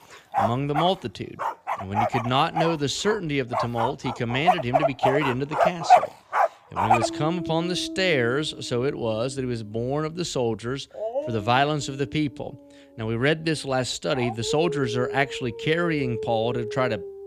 among the multitude. And when he could not know the certainty of the tumult, he commanded him to be carried into the castle. And when he was come upon the stairs, so it was that he was born of the soldiers for the violence of the people. Now, we read this last study. The soldiers are actually carrying Paul to try to